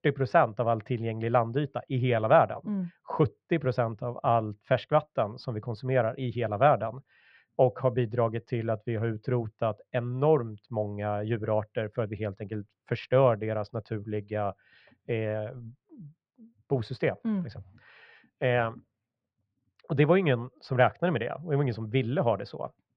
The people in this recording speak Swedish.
av all tillgänglig landyta i hela världen, mm. 70% av allt färskvatten som vi konsumerar i hela världen och har bidragit till att vi har utrotat enormt många djurarter för att vi helt enkelt förstör deras naturliga eh, bosystem. Mm. Liksom. Eh, och det var ingen som räknade med det, och det var ingen som ville ha det så.